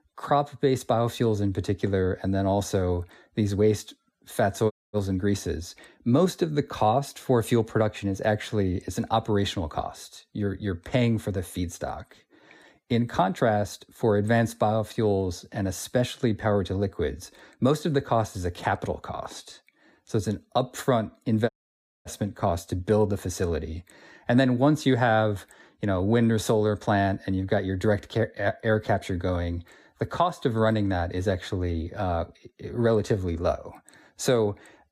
crop based biofuels in particular, and then also these waste fat soils and greases, most of the cost for fuel production is actually, it's an operational cost. You're, you're paying for the feedstock. In contrast, for advanced biofuels and especially power-to-liquids, most of the cost is a capital cost. So it's an upfront investment cost to build the facility. And then once you have, you know, wind or solar plant and you've got your direct care, air capture going, the cost of running that is actually uh, relatively low. So